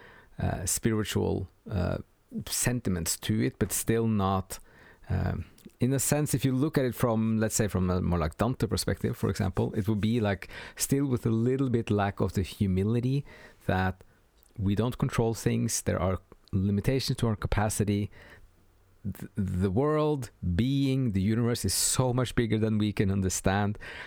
uh, spiritual uh, sentiments to it but still not uh, in a sense, if you look at it from, let's say, from a more like Dante perspective, for example, it would be like still with a little bit lack of the humility that we don't control things. There are limitations to our capacity. Th- the world being the universe is so much bigger than we can understand.